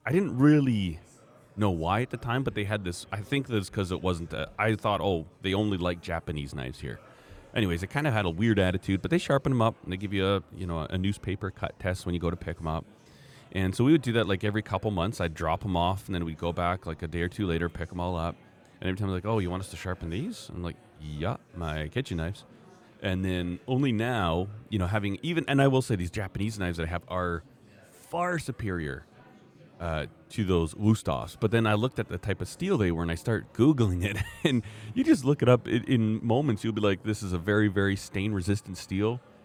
I didn't really. Know why at the time, but they had this. I think this because it wasn't. A, I thought, oh, they only like Japanese knives here. Anyways, it kind of had a weird attitude, but they sharpen them up and they give you a you know a newspaper cut test when you go to pick them up. And so we would do that like every couple months. I'd drop them off and then we'd go back like a day or two later, pick them all up. And every time, they're like, oh, you want us to sharpen these? I'm like, yeah, my kitchen knives. And then only now, you know, having even and I will say these Japanese knives that I have are far superior. Uh, to those wustofs, but then I looked at the type of steel they were, and I start googling it, and you just look it up in, in moments. You'll be like, "This is a very, very stain-resistant steel,